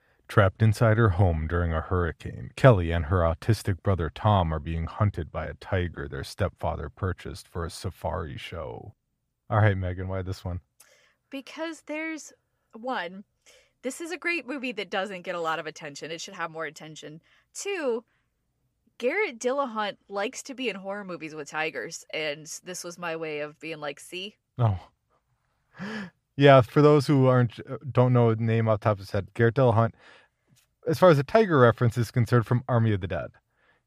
Trapped inside her home during a hurricane. Kelly and her autistic brother Tom are being hunted by a tiger their stepfather purchased for a safari show. All right Megan, why this one? Because there's one. This is a great movie that doesn't get a lot of attention. It should have more attention. Two, garrett dillahunt likes to be in horror movies with tigers and this was my way of being like see oh yeah for those who aren't don't know the name off the top of his head garrett dillahunt as far as the tiger reference is concerned from army of the dead